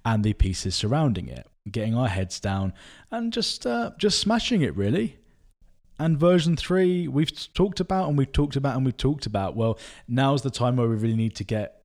and the pieces surrounding it getting our heads down and just uh, just smashing it really and version 3 we've talked about and we've talked about and we've talked about well now's the time where we really need to get,